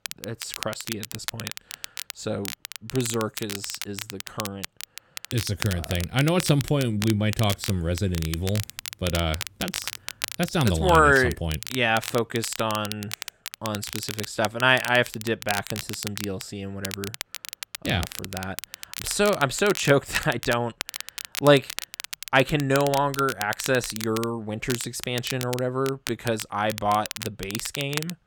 it's crusty at this point. So Berserk is is the current. It's the current uh, thing. I know at some point we might talk some Resident Evil, but uh, that's that's down that's the line more, at some point. Yeah, focused on on specific stuff, and I, I have to dip back into some DLC and whatever. Uh, yeah, for that I'm so I'm so choked that I don't like i can no longer access your winters expansion or whatever because i bought the base game